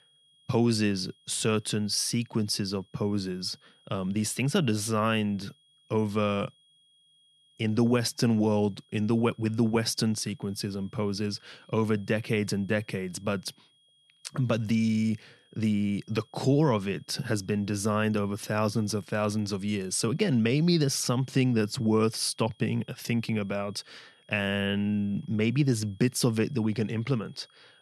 poses, certain sequences of poses, um, these things are designed over in the Western world, in the with the Western sequences and poses over decades and decades, but. But the the the core of it has been designed over thousands of thousands of years. So again, maybe there's something that's worth stopping thinking about, and maybe there's bits of it that we can implement.